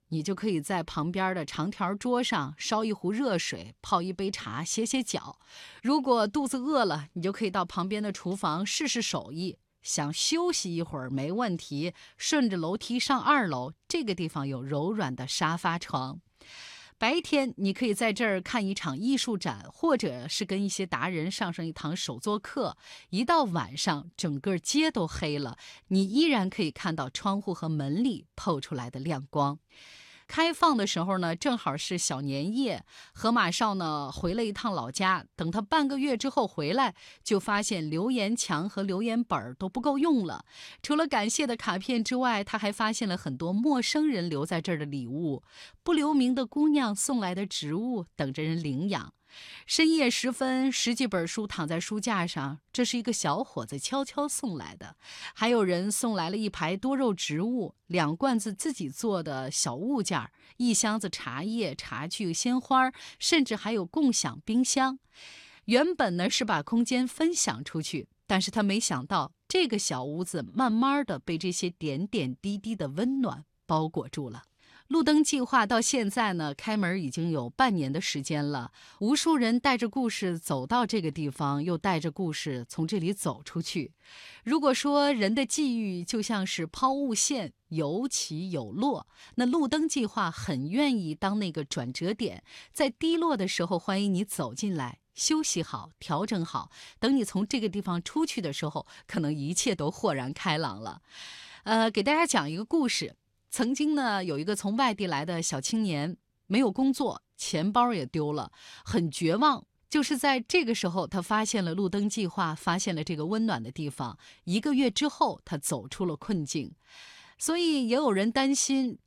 ，你就可以在旁边的长条桌上烧一壶热水，泡一杯茶，歇歇脚。如果肚子饿了，你就可以到旁边的厨房试试手艺。想休息一会儿没问题，顺着楼梯上二楼，这个地方有柔软的沙发床。白天，你可以在这儿看一场艺术展，或者是跟一些达人上上一堂手作课。一到晚上，整个街都黑了，你依然可以看到窗户和门里透出来的亮光。开放的时候呢，正好是小年夜，河马少呢回了一趟老家。等他半个月之后回来，就发现留言墙和留言本都不够用了。除了感谢的卡片之外，他还发现了很多陌生人留在这儿的礼物，不留名的姑娘送来的植物，等着人领养。深夜时分，十几本书躺在书架上，这是一个小伙子悄悄送来的。还有人送来了一排多肉植物、两罐子自己做的小物件、一箱子茶叶、茶具、鲜花，甚至还有共享冰箱。原本呢是把空间分享出去，但是他没想到，这个小屋子慢慢的被这些点点滴滴的温暖包裹住了。路灯计划到现在呢，开门已经有半年的时间了。无数人带着故事走到这个地方，又带着故事从这里走出去。如果说人的际遇就像是抛物线，有起有落，那路灯计划很愿意当那个转折点。在低落的时候，欢迎你走进来，休息好，调整好，等你从这个地方出去的时候，可能一切都豁然开朗了。呃，给大家讲一个故事。曾经呢，有一个从外地来的小青年，没有工作，钱包也丢了，很绝望。就是在这个时候，他发现了“路灯计划”，发现了这个温暖的地方。一个月之后，他走出了困境。所以也有人担心